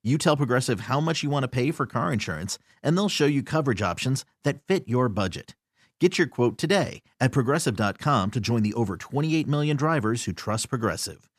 You tell Progressive how much you want to pay for car insurance, and they'll show you coverage options that fit your budget. Get your quote today at progressive.com to join the over 28 million drivers who trust Progressive.